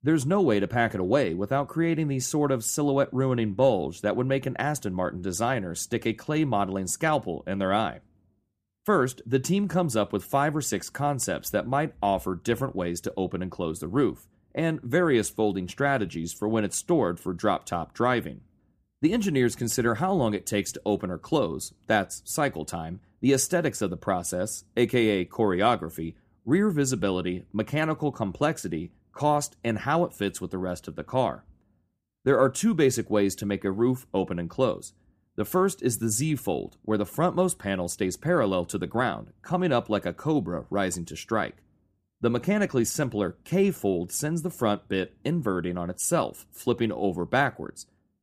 There's no way to pack it away without creating the sort of silhouette ruining bulge that would make an Aston Martin designer stick a clay modeling scalpel in their eye. First, the team comes up with five or six concepts that might offer different ways to open and close the roof, and various folding strategies for when it's stored for drop top driving. The engineers consider how long it takes to open or close, that's cycle time, the aesthetics of the process, aka choreography, rear visibility, mechanical complexity. Cost and how it fits with the rest of the car. There are two basic ways to make a roof open and close. The first is the Z fold, where the frontmost panel stays parallel to the ground, coming up like a cobra rising to strike. The mechanically simpler K fold sends the front bit inverting on itself, flipping over backwards.